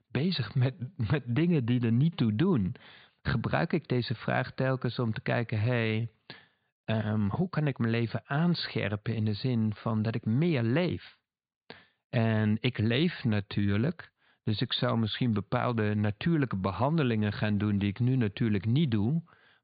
bezig ben met, met dingen die er niet toe doen. Gebruik ik deze vraag telkens om te kijken: hé, hey, um, hoe kan ik mijn leven aanscherpen in de zin van dat ik meer leef? En ik leef natuurlijk. Dus ik zou misschien bepaalde natuurlijke behandelingen gaan doen. die ik nu natuurlijk niet doe.